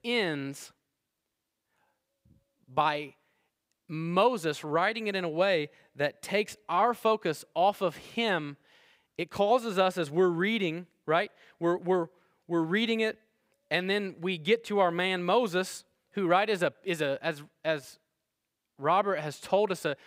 ends by moses writing it in a way that takes our focus off of him it causes us as we're reading right we're, we're, we're reading it and then we get to our man Moses who right is a is a as as robert has told us a,